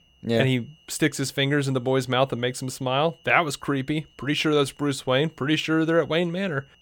Yeah. And he sticks his fingers in the boy's mouth and makes him smile. That was creepy. Pretty sure that's Bruce Wayne. Pretty sure they're at Wayne Manor.